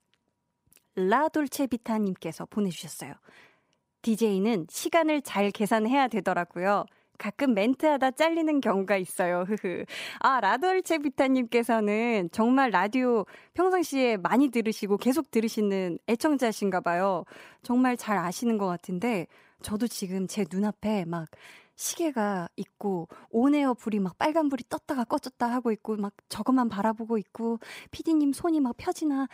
라돌체비타님께서 보내주셨어요. DJ는 시간을 잘 계산해야 되더라고요. 가끔 멘트하다 잘리는 경우가 있어요 흐흐 아 라돌체 비타 님께서는 정말 라디오 평상시에 많이 들으시고 계속 들으시는 애청자신가 봐요 정말 잘 아시는 것 같은데 저도 지금 제 눈앞에 막 시계가 있고 온 에어 불이 막 빨간불이 떴다가 꺼졌다 하고 있고 막 저것만 바라보고 있고 p d 님 손이 막 펴지나